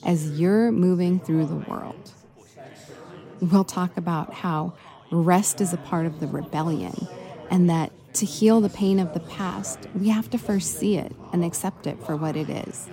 as you're moving through the world. We'll talk about how. Rest is a part of the rebellion, and that to heal the pain of the past, we have to first see it and accept it for what it is.